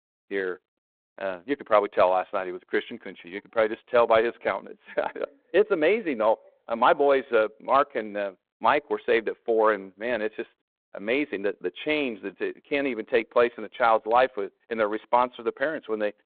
here, uh, you could probably tell last night he was a Christian, couldn't you? You could probably just tell by his countenance. it's amazing, though. Uh, my boys, uh, Mark and uh, Mike, were saved at four, and man, it's just amazing that the change that can't even take place in a child's life with in their response to the parents when they